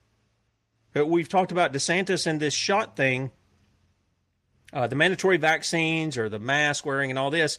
we've talked about Desantis and this shot thing. Uh, the mandatory vaccines or the mask wearing and all this.